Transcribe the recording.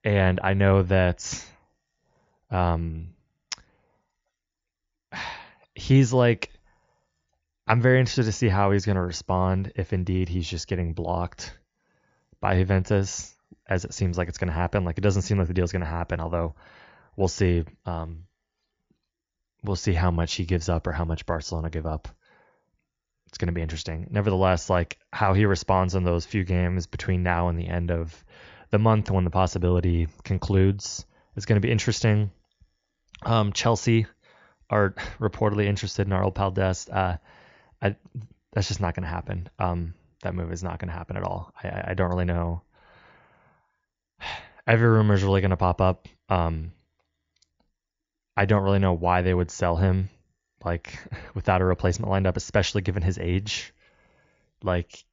And I know that um, he's like. I'm very interested to see how he's going to respond if indeed he's just getting blocked by Juventus, as it seems like it's going to happen. Like it doesn't seem like the deal is going to happen, although we'll see. Um, we'll see how much he gives up or how much Barcelona give up. It's going to be interesting. Nevertheless, like how he responds in those few games between now and the end of the month when the possibility concludes, it's going to be interesting. Um, Chelsea are reportedly interested in our old pal Dest, Uh, I, that's just not going to happen. Um, that move is not going to happen at all. I, I don't really know. Every rumor is really going to pop up. Um, I don't really know why they would sell him, like without a replacement lined up, especially given his age. Like,